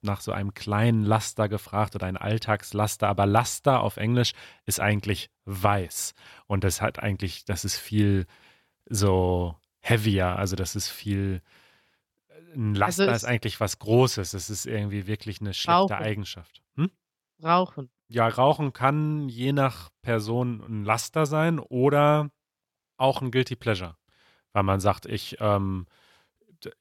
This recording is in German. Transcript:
nach so einem kleinen Laster gefragt oder ein Alltagslaster. Aber Laster auf Englisch ist eigentlich weiß. Und das hat eigentlich, das ist viel so heavier. Also das ist viel ein Laster also ist eigentlich was Großes. Das ist irgendwie wirklich eine schlechte rauchen. Eigenschaft. Hm? Rauchen. Ja, Rauchen kann je nach Person ein Laster sein oder auch ein guilty pleasure, weil man sagt, ich, ähm,